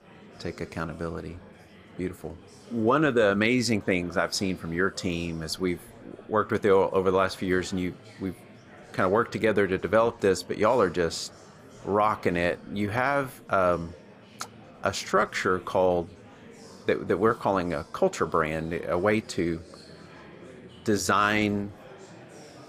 take accountability. Beautiful. One of the amazing things I've seen from your team is we've worked with you over the last few years, and you we've kind of worked together to develop this, but y'all are just rocking it. You have um, a structure called that, that we're calling a culture brand, a way to design